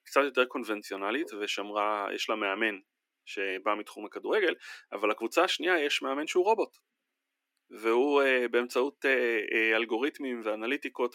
קצת יותר קונבנציונלית ושמרה, יש לה מאמן שבא מתחום הכדורגל, אבל לקבוצה השנייה יש מאמן שהוא רובוט, והוא באמצעות אלגוריתמים ואנליטיקות